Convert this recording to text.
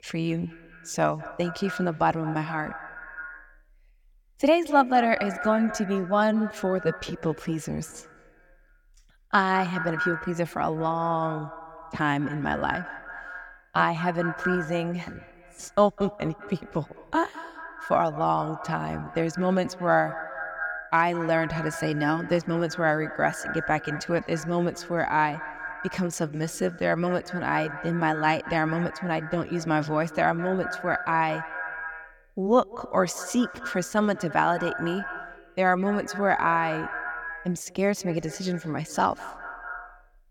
for you so thank you from the bottom of my heart today's love letter is going to be one for the people pleasers i have been a people pleaser for a long time in my life i have been pleasing so many people for a long time there's moments where i learned how to say no there's moments where i regress and get back into it there's moments where i Become submissive. There are moments when I in my light. There are moments when I don't use my voice. There are moments where I look or seek for someone to validate me. There are moments where I am scared to make a decision for myself.